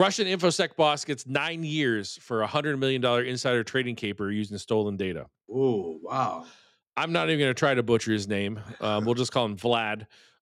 InfoSec boss gets nine years for a $100 million insider trading caper using stolen data. Oh, wow. I'm not even going to try to butcher his name. Um, we'll just call him Vlad.